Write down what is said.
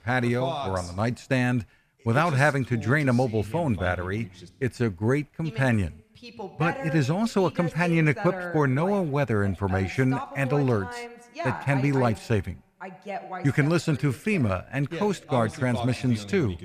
patio or on the nightstand, Without having to drain a mobile phone battery, it's a great companion. But it is also a companion equipped for NOAA weather information and alerts that can be life saving. You can listen to FEMA and Coast Guard transmissions too.